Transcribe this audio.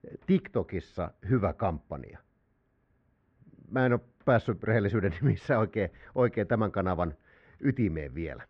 TikTokissa hyvä kampanja? Mä en ole päässyt rehellisyyden nimissä oikein, oikein tämän kanavan ytimeen vielä.